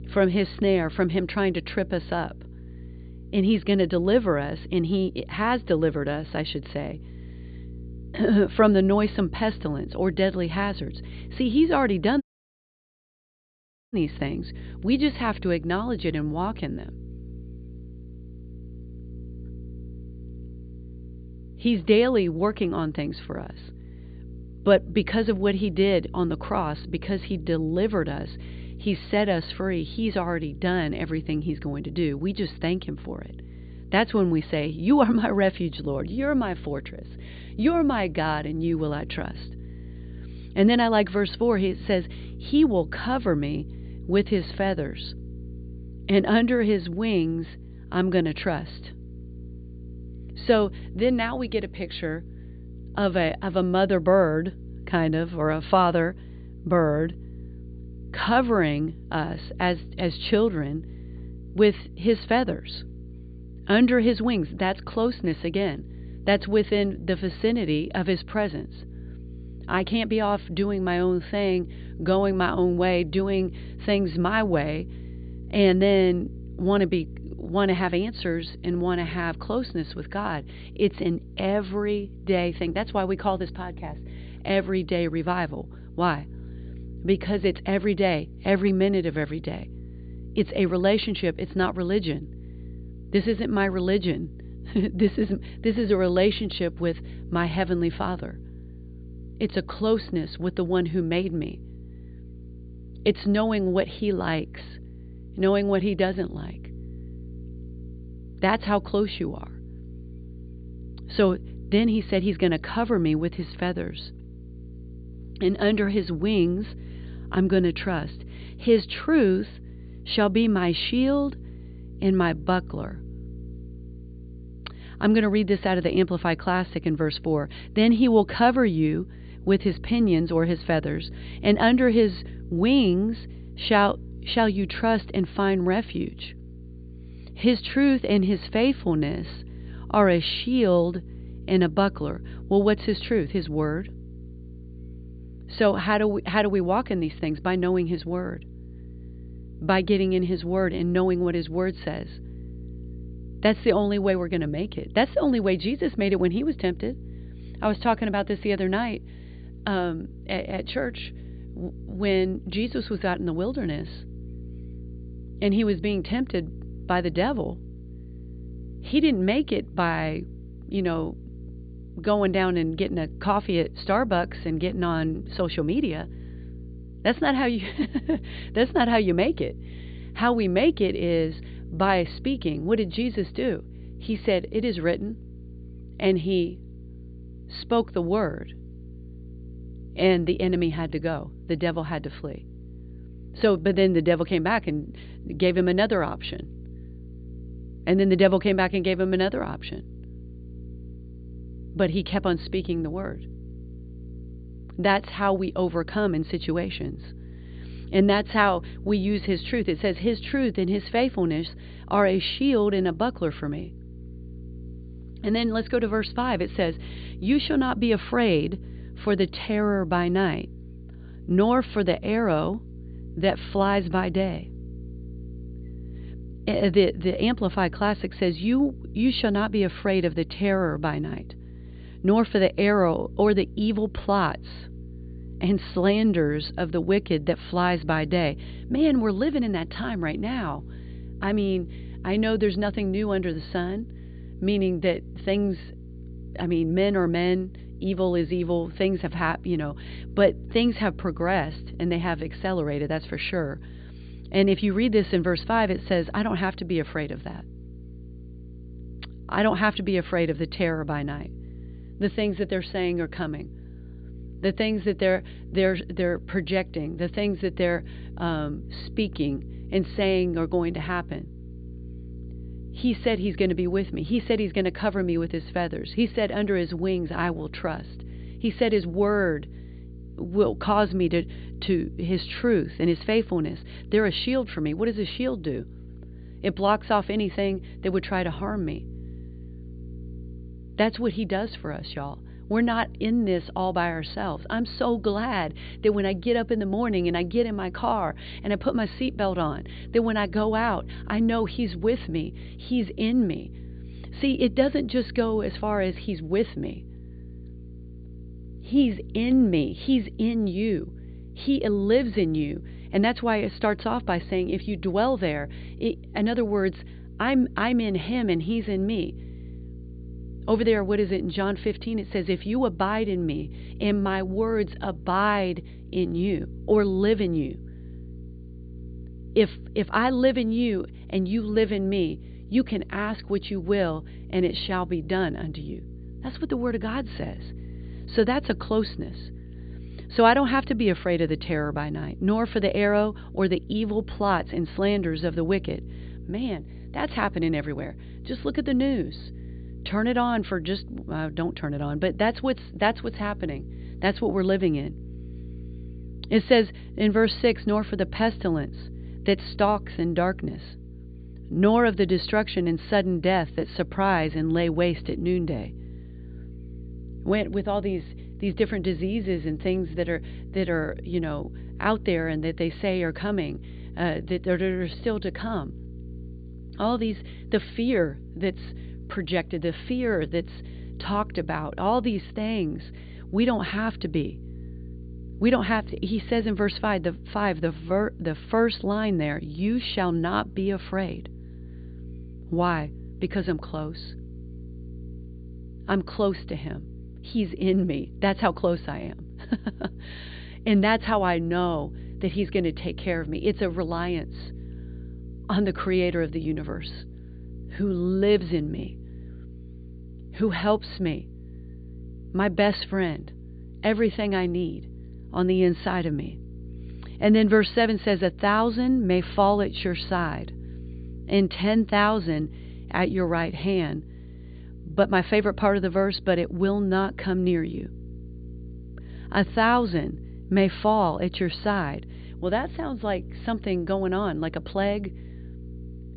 from his snare, from him trying to trip us up. And he's going to deliver us, and he has delivered us, I should say, from the noisome pestilence or deadly hazards. See, he's already done these things. We just have to acknowledge it and walk in them. He's daily working on things for us. But because of what he did on the cross, because he delivered us, he set us free, he's already done everything he's going to do. We just thank him for it. That's when we say, You are my refuge, Lord. You're my fortress. You're my God, and you will I trust. And then I like verse four. He says, He will cover me with his feathers, and under his wings, I'm going to trust. So then now we get a picture of a of a mother bird kind of or a father bird covering us as as children with his feathers under his wings that's closeness again that's within the vicinity of his presence i can't be off doing my own thing going my own way doing things my way and then want to be want to have answers and want to have closeness with God it's an everyday thing that's why we call this podcast everyday revival why because it's everyday every minute of every day it's a relationship it's not religion this isn't my religion this is this is a relationship with my heavenly father it's a closeness with the one who made me it's knowing what he likes Knowing what he doesn't like. That's how close you are. So then he said, He's going to cover me with his feathers. And under his wings, I'm going to trust. His truth shall be my shield and my buckler. I'm going to read this out of the Amplified Classic in verse 4. Then he will cover you with his pinions or his feathers, and under his wings shall shall you trust and find refuge his truth and his faithfulness are a shield and a buckler well what's his truth his word so how do we how do we walk in these things by knowing his word by getting in his word and knowing what his word says that's the only way we're gonna make it that's the only way jesus made it when he was tempted i was talking about this the other night um, at, at church when jesus was out in the wilderness and he was being tempted by the devil he didn't make it by you know going down and getting a coffee at Starbucks and getting on social media that's not how you that's not how you make it how we make it is by speaking what did jesus do he said it is written and he spoke the word and the enemy had to go the devil had to flee so but then the devil came back and gave him another option. And then the devil came back and gave him another option. But he kept on speaking the word. That's how we overcome in situations. And that's how we use his truth. It says his truth and his faithfulness are a shield and a buckler for me. And then let's go to verse 5. It says, "You shall not be afraid for the terror by night, nor for the arrow that flies by day. the The Amplified Classic says, "You you shall not be afraid of the terror by night, nor for the arrow or the evil plots, and slanders of the wicked that flies by day." Man, we're living in that time right now. I mean, I know there's nothing new under the sun, meaning that things. I mean, men are men. Evil is evil. Things have happened, you know, but things have progressed and they have accelerated. That's for sure. And if you read this in verse five, it says, "I don't have to be afraid of that. I don't have to be afraid of the terror by night. The things that they're saying are coming. The things that they're they're they're projecting. The things that they're um, speaking and saying are going to happen." He said he's going to be with me. He said he's going to cover me with his feathers. He said, under his wings, I will trust. He said, his word will cause me to, to his truth and his faithfulness. They're a shield for me. What does a shield do? It blocks off anything that would try to harm me. That's what he does for us, y'all we're not in this all by ourselves i'm so glad that when i get up in the morning and i get in my car and i put my seatbelt on that when i go out i know he's with me he's in me see it doesn't just go as far as he's with me he's in me he's in you he lives in you and that's why it starts off by saying if you dwell there in other words i'm i'm in him and he's in me over there what is it in john fifteen it says if you abide in me and my words abide in you or live in you if if i live in you and you live in me you can ask what you will and it shall be done unto you. that's what the word of god says so that's a closeness so i don't have to be afraid of the terror by night nor for the arrow or the evil plots and slanders of the wicked man that's happening everywhere just look at the news. Turn it on for just uh, don't turn it on, but that's what's that's what's happening that's what we're living in it says in verse six, nor for the pestilence that stalks in darkness nor of the destruction and sudden death that surprise and lay waste at noonday went with all these these different diseases and things that are that are you know out there and that they say are coming uh, that are still to come all these the fear that's projected the fear that's talked about all these things we don't have to be. We don't have to he says in verse five the five, the, ver- the first line there, you shall not be afraid. Why? Because I'm close. I'm close to him. He's in me. that's how close I am And that's how I know that he's going to take care of me. It's a reliance on the creator of the universe who lives in me. Who helps me, my best friend, everything I need on the inside of me. And then verse seven says, A thousand may fall at your side and 10,000 at your right hand. But my favorite part of the verse, but it will not come near you. A thousand may fall at your side. Well, that sounds like something going on, like a plague.